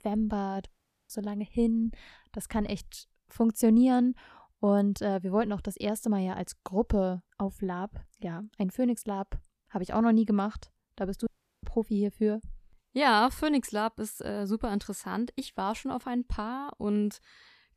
das so lange hin. Das kann echt funktionieren. Und äh, wir wollten auch das erste Mal ja als Gruppe auf Lab. Ja, ein Phoenix Lab habe ich auch noch nie gemacht. Da bist du unser Profi hierfür. Ja, Phoenix Lab ist äh, super interessant. Ich war schon auf ein paar und.